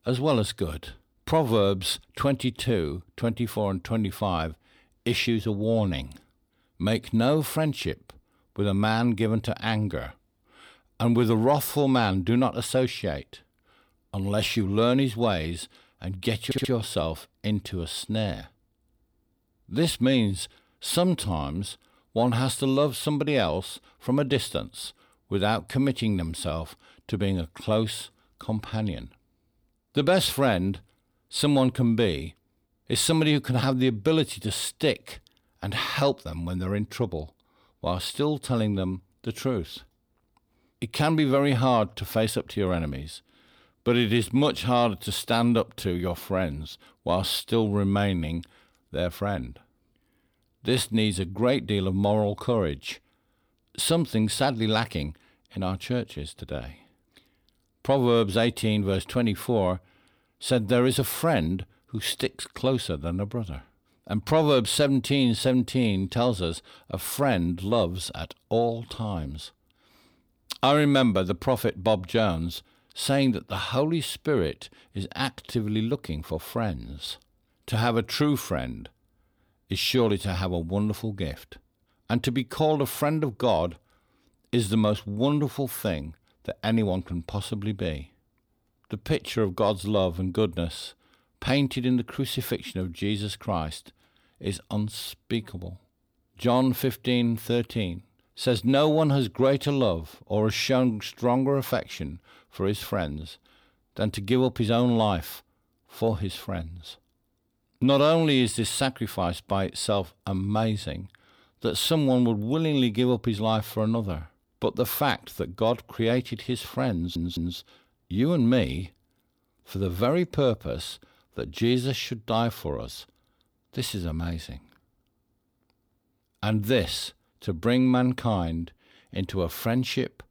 as well as good proverbs twenty two twenty four and twenty five issues a warning make no friendship with a man given to anger and with a wrathful man do not associate unless you learn his ways and get yourself into a snare. this means sometimes one has to love somebody else from a distance without committing themselves to being a close companion. The best friend someone can be is somebody who can have the ability to stick and help them when they're in trouble while still telling them the truth. It can be very hard to face up to your enemies, but it is much harder to stand up to your friends while still remaining their friend. This needs a great deal of moral courage, something sadly lacking in our churches today. Proverbs eighteen verse twenty four said There is a friend who sticks closer than a brother and proverbs seventeen seventeen tells us a friend loves at all times. I remember the prophet Bob Jones saying that the Holy Spirit is actively looking for friends. To have a true friend is surely to have a wonderful gift, and to be called a friend of God is the most wonderful thing. That anyone can possibly be, the picture of God's love and goodness, painted in the crucifixion of Jesus Christ, is unspeakable. John fifteen thirteen says, "No one has greater love or has shown stronger affection for his friends than to give up his own life for his friends." Not only is this sacrifice by itself amazing, that someone would willingly give up his life for another. But the fact that God created his friends, you and me, for the very purpose that Jesus should die for us. This is amazing. And this to bring mankind into a friendship,